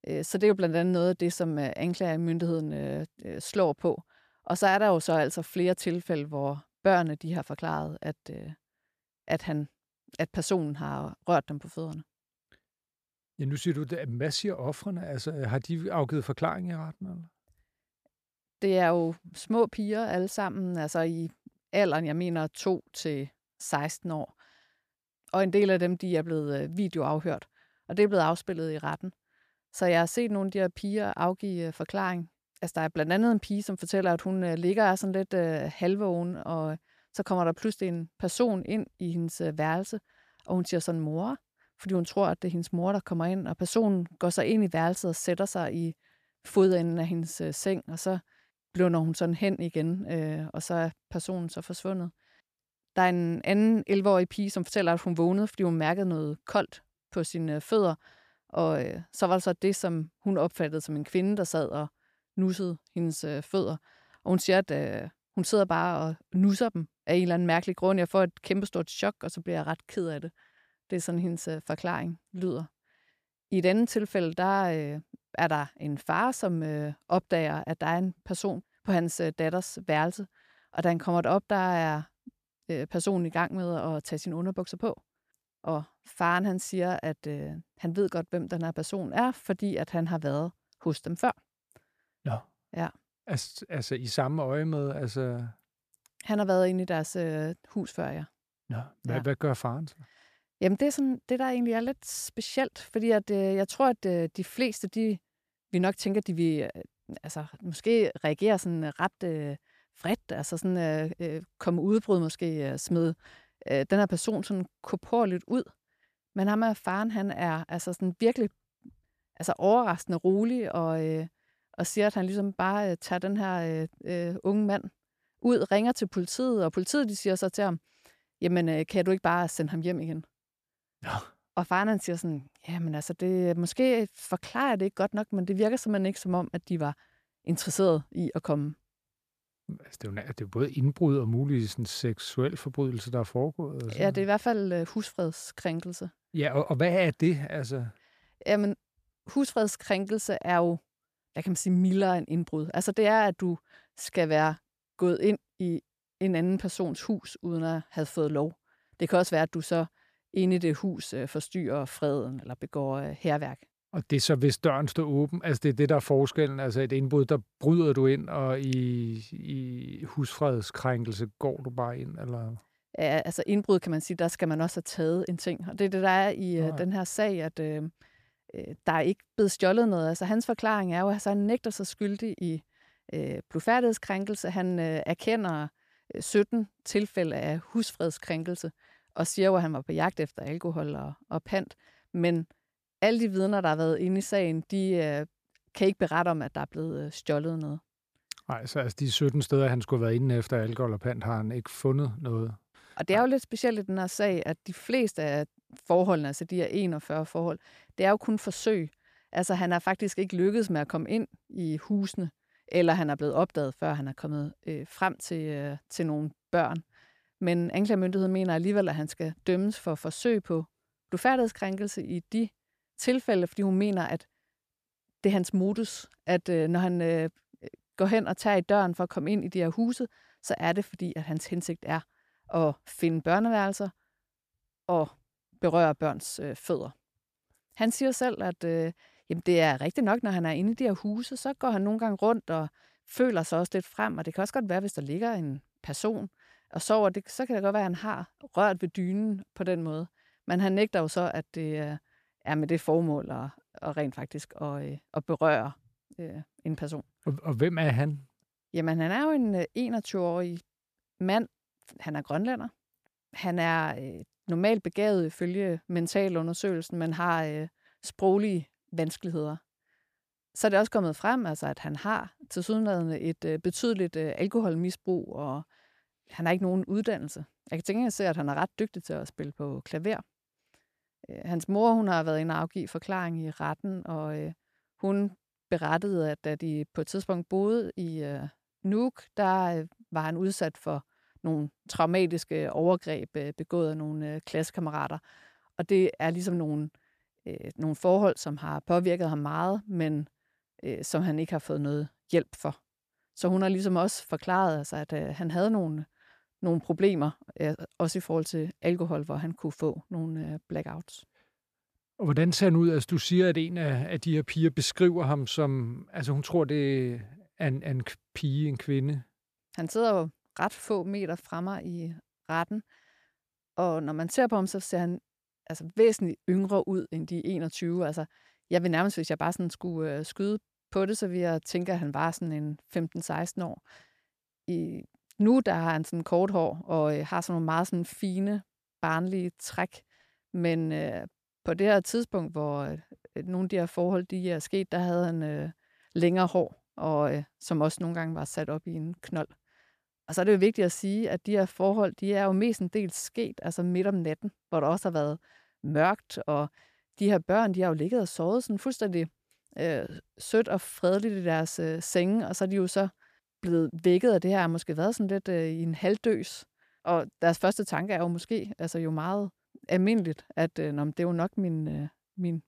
Så det er jo blandt andet noget af det, som anklagemyndigheden slår på. Og så er der jo så altså flere tilfælde, hvor børnene de har forklaret, at, at, han, at, personen har rørt dem på fødderne. Ja, nu siger du, at masser af offrene? Altså, har de afgivet forklaring i retten? Eller? Det er jo små piger alle sammen, altså i alderen, jeg mener, 2 til 16 år. Og en del af dem, de er blevet videoafhørt, og det er blevet afspillet i retten. Så jeg har set nogle af de her piger afgive forklaring. Altså, der er blandt andet en pige, som fortæller, at hun ligger sådan lidt halvågen. og så kommer der pludselig en person ind i hendes værelse, og hun siger sådan, mor, fordi hun tror, at det er hendes mor, der kommer ind, og personen går så ind i værelset og sætter sig i fodenden af hendes seng, og så blunder hun sådan hen igen, og så er personen så forsvundet. Der er en anden 11-årig pige, som fortæller, at hun vågnede, fordi hun mærkede noget koldt på sine fødder, og så var det så det, som hun opfattede som en kvinde, der sad og, nussede hendes øh, fødder, og hun siger, at øh, hun sidder bare og nusser dem af en eller anden mærkelig grund. Jeg får et kæmpestort chok, og så bliver jeg ret ked af det. Det er sådan hendes øh, forklaring lyder. I denne tilfælde der øh, er der en far, som øh, opdager, at der er en person på hans øh, datters værelse, og da han kommer det op, der er øh, personen i gang med at tage sine underbukser på. Og faren han siger, at øh, han ved godt, hvem den her person er, fordi at han har været hos dem før. Ja. Altså, altså, i samme øje med, altså... Han har været inde i deres øh, hus før, ja. Nå, hvad, ja. hvad gør faren så? Jamen, det er sådan, det der egentlig er lidt specielt, fordi at øh, jeg tror, at øh, de fleste, de, vi nok tænker, de vil, øh, altså, måske reagere sådan ret øh, frit, altså sådan øh, komme udbrud måske øh, smide. Den her person sådan ud, men ham er, faren han er, altså sådan virkelig, altså overraskende rolig, og... Øh, og siger, at han ligesom bare tager den her unge mand ud, ringer til politiet, og politiet de siger så til ham, jamen, kan du ikke bare sende ham hjem igen? Nå. Og faren han siger sådan, jamen, altså, det, måske forklarer det ikke godt nok, men det virker simpelthen ikke som om, at de var interesseret i at komme. Altså, det er jo, det er jo både indbrud og mulig seksuel forbrydelse, der er foregået. Og ja, sådan. det er i hvert fald husfredskrænkelse. Ja, og, og hvad er det, altså? Jamen, husfredskrænkelse er jo... Jeg kan man sige mildere end indbrud. Altså det er, at du skal være gået ind i en anden persons hus, uden at have fået lov. Det kan også være, at du så inde i det hus forstyrrer freden, eller begår herværk. Og det er så, hvis døren står åben. Altså det er det, der er forskellen. Altså et indbrud, der bryder du ind, og i, i husfredskrænkelse går du bare ind, eller? Ja, altså indbrud kan man sige, der skal man også have taget en ting. Og det er det, der er i Nej. den her sag, at... Øh, der er ikke blevet stjålet noget. Altså, hans forklaring er jo, at han nægter sig skyldig i blufædrets Han erkender 17 tilfælde af husfredskrænkelse og siger, jo, at han var på jagt efter alkohol og pant. Men alle de vidner, der har været inde i sagen, de kan ikke berette om, at der er blevet stjålet noget. Nej, så de 17 steder, han skulle være inde efter alkohol og pant, har han ikke fundet noget. Og det er jo lidt specielt i den her sag, at de fleste af forholdene, altså de her 41 forhold, det er jo kun forsøg. Altså han har faktisk ikke lykkedes med at komme ind i husene, eller han er blevet opdaget, før han er kommet øh, frem til øh, til nogle børn. Men anklagemyndigheden mener alligevel, at han skal dømmes for forsøg på dufærdigskrænkelse i de tilfælde, fordi hun mener, at det er hans modus, at øh, når han øh, går hen og tager i døren for at komme ind i de her huset, så er det fordi, at hans hensigt er at finde børneværelser og berører børns øh, fødder. Han siger selv, at øh, jamen, det er rigtigt nok, når han er inde i det her hus, så går han nogle gange rundt og føler sig også lidt frem, og det kan også godt være, hvis der ligger en person, og sover det, så kan det godt være, at han har rørt ved dynen på den måde, men han nægter jo så, at det øh, er med det formål at, at rent faktisk at, øh, at berøre øh, en person. Og, og hvem er han? Jamen, han er jo en øh, 21-årig mand. Han er grønlander. Han er øh, normalt begavet ifølge mentalundersøgelsen, men har øh, sproglige vanskeligheder. Så er det også kommet frem, altså, at han har til tilsyneladende et øh, betydeligt øh, alkoholmisbrug, og han har ikke nogen uddannelse. Jeg kan tænke mig at jeg ser, at han er ret dygtig til at spille på klaver. Øh, hans mor hun har været en afgiv forklaring i retten, og øh, hun berettede, at da de på et tidspunkt boede i øh, Nuuk, der øh, var han udsat for... Nogle traumatiske overgreb begået af nogle øh, klassekammerater. Og det er ligesom nogle, øh, nogle forhold, som har påvirket ham meget, men øh, som han ikke har fået noget hjælp for. Så hun har ligesom også forklaret sig, altså, at øh, han havde nogle, nogle problemer, øh, også i forhold til alkohol, hvor han kunne få nogle øh, blackouts. Og Hvordan ser han ud, at altså, du siger, at en af, af de her piger beskriver ham som. Altså Hun tror, det er en, en pige, en kvinde. Han sidder jo ret få meter fremme i retten, og når man ser på ham, så ser han altså væsentligt yngre ud, end de 21, altså jeg vil nærmest, hvis jeg bare sådan skulle øh, skyde på det, så ville jeg tænke, at han var sådan en 15-16 år. I, nu der har han sådan kort hår, og øh, har sådan nogle meget sådan fine, barnlige træk, men øh, på det her tidspunkt, hvor øh, nogle af de her forhold, de er sket, der havde han øh, længere hår, og øh, som også nogle gange, var sat op i en knold, og så er det jo vigtigt at sige, at de her forhold, de er jo mest en del sket altså midt om natten, hvor det også har været mørkt, og de her børn, de har jo ligget og sovet sådan fuldstændig øh, sødt og fredeligt i deres øh, senge, og så er de jo så blevet vækket, og det, det her har måske været sådan lidt øh, i en halvdøs. Og deres første tanke er jo måske, altså jo meget almindeligt, at øh, det er jo nok min, øh, min